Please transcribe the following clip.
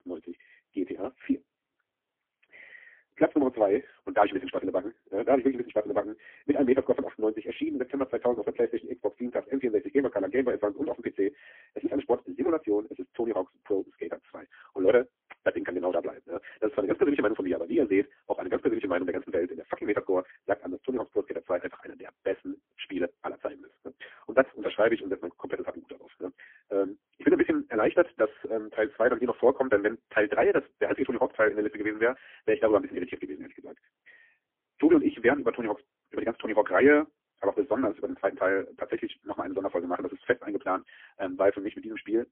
GTA 4. Platz Nummer 2, und da habe ich ein bisschen Spaß in der Backen. Ja, da habe ich wirklich ein bisschen Spaß in der Backen. Mit einem Metascore von 98 erschienen. Im September 2000 auf der PlayStation Xbox, Dreamcast N64, Game Boy Color, Game Boy Advance und auf dem PC. Es ist eine Sportsimulation. Es ist Tony Hawk's Pro Skater 2. Und Leute, das Ding kann genau da bleiben. Ja. Das ist zwar eine ganz persönliche Meinung von mir, aber wie ihr seht, auch eine ganz persönliche Meinung der ganzen Welt, denn der fucking Metascore sagt an, dass Tony Hawk's Pro Skater 2 einfach einer der besten Spiele aller Zeiten ist. Und das unterschreibe ich und setze mein komplettes Happen gut darauf. Ich bin ein bisschen erleichtert, dass Teil 2 dann hier noch vorkommt, denn wenn Teil 3 das der einzige Tony Hawk-Teil in der Liste gewesen wäre, wäre ich darüber ein bisschen irritiert gewesen, ehrlich gesagt. Tobi und ich wären über Tony Hawk's über die ganze Tony-Hawk-Reihe, aber besonders über den zweiten Teil tatsächlich noch mal eine Sonderfolge machen. Das ist fest eingeplant, ähm, weil für mich mit diesem Spiel